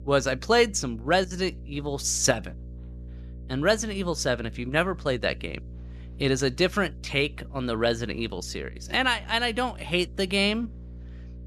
was I played some Resident Evil Seven and Resident Evil Seven if you've never played that game, it is a different take on the Resident Evil series and i and I don't hate the game,